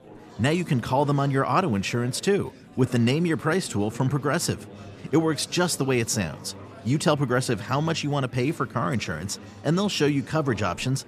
now you can call them on your auto insurance too with the name your price tool from progressive it works just the way it sounds. You tell Progressive how much you want to pay for car insurance, and they'll show you coverage options